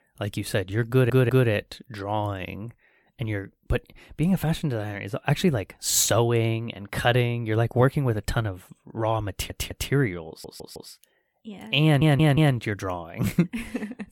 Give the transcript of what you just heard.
like you said you're good at drawing and you're but being a fashion designer is actually like sewing and cutting you're like working with a ton of raw materials yeah, and your drawing,